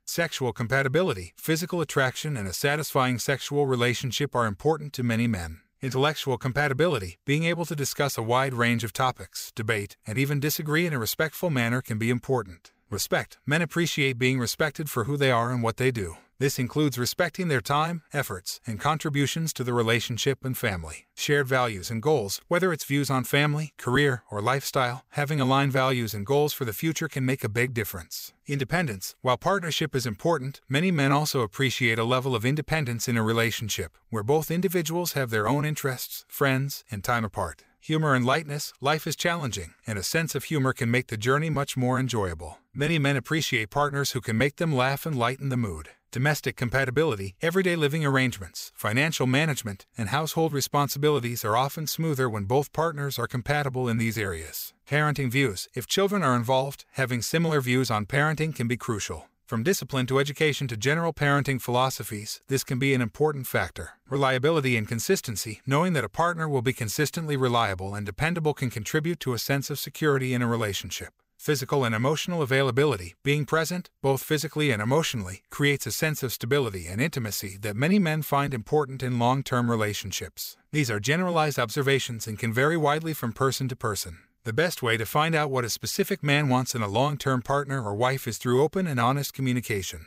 Sexual compatibility, physical attraction, and a satisfying sexual relationship are important to many men. Intellectual compatibility, being able to discuss a wide range of topics, debate, and even disagree in a respectful manner, can be important. Respect. Men appreciate being respected for who they are and what they do. This includes respecting their time, efforts, and contributions to the relationship and family. Shared values and goals, whether it's views on family, career, or lifestyle, having aligned values and goals for the future can make a big difference. Independence While partnership is important, many men also appreciate a level of independence in a relationship, where both individuals have their own interests, friends, and time apart. Humor and lightness, life is challenging, and a sense of humor can make the journey much more enjoyable. Many men appreciate partners who can make them laugh and lighten the mood. Domestic compatibility, everyday living arrangements, financial management, and household responsibilities are often smoother when both partners are compatible in these areas. Parenting views If children are involved, having similar views on parenting can be crucial. From discipline to education to general parenting philosophies, this can be an important factor. Reliability and consistency Knowing that a partner will be consistently reliable and dependable can contribute to a sense of security in a relationship. Physical and emotional availability, being present, both physically and emotionally, creates a sense of stability and intimacy that many men find important in long term relationships. These are generalized observations and can vary widely from person to person. The best way to find out what a specific man wants in a long term partner or wife is through open and honest communication.